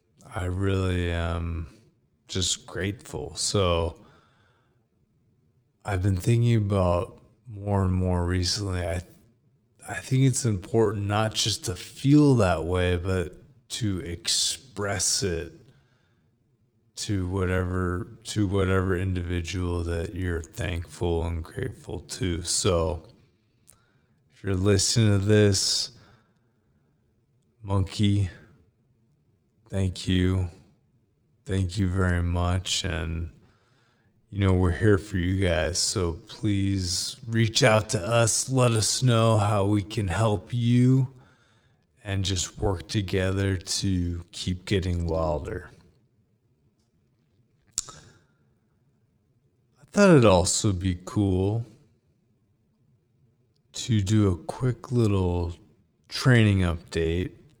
i really am just grateful so i've been thinking about more and more recently i i think it's important not just to feel that way but to express it to whatever to whatever individual that you're thankful and grateful to so if you're listening to this monkey thank you thank you very much and you know we're here for you guys so please reach out to us let us know how we can help you and just work together to keep getting wilder. I thought it'd also be cool to do a quick little training update.